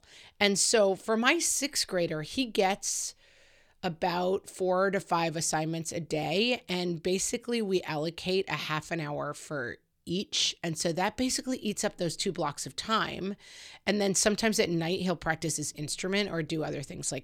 And so for my sixth grader, he gets about four to five assignments a day. And basically we allocate a half an hour for each. And so that basically eats up those two blocks of time. And then sometimes at night, he'll practice his instrument or do other things